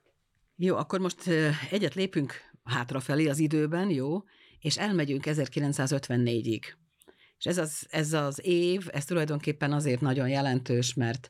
Jó, akkor most egyet lépünk hátrafelé az időben, jó? És elmegyünk 1954-ig. És ez az, ez az, év, ez tulajdonképpen azért nagyon jelentős, mert,